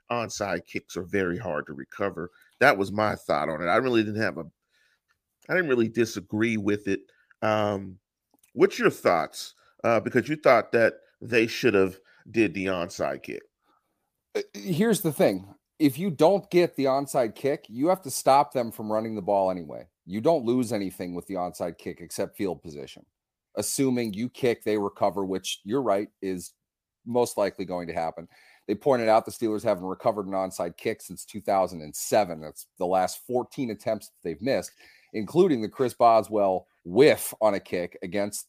onside kicks are very hard to recover. That was my thought on it. I really didn't have a, I didn't really disagree with it. Um, what's your thoughts uh, because you thought that they should have did the onside kick here's the thing if you don't get the onside kick you have to stop them from running the ball anyway you don't lose anything with the onside kick except field position assuming you kick they recover which you're right is most likely going to happen they pointed out the steelers haven't recovered an onside kick since 2007 that's the last 14 attempts they've missed including the chris boswell Whiff on a kick against